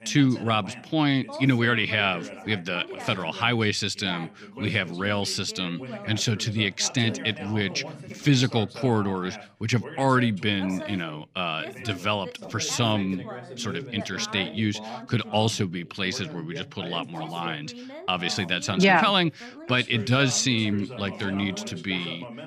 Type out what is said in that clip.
to rob's point you know we already have we have the federal highway system we have rail system and so to the extent at which physical corridors which have already been you know uh developed for some Sort of interstate use could also be places where we just put a lot more lines. Obviously, that sounds yeah. compelling, but it does seem like there needs to be